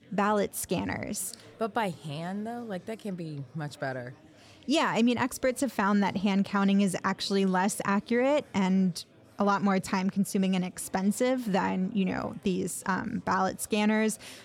ballot scanners. But by hand, though, like that can be much better. Yeah, I mean, experts have found that hand counting is actually less accurate and a lot more time consuming and expensive than, you know, these um, ballot scanners.